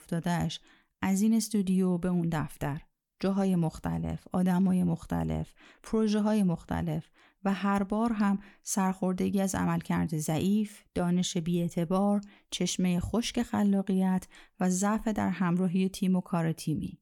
افتادهش از این استودیو به اون دفتر. جاهای مختلف، آدمهای مختلف، پروژه های مختلف و هر بار هم سرخوردگی از عملکرد ضعیف، دانش بیاعتبار، چشمه خشک خلاقیت و ضعف در همراهی تیم و کار تیمی.